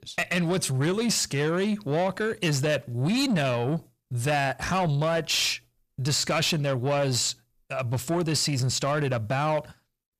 And what's really scary, Walker, is that we know that how much discussion there was uh, before this season started about.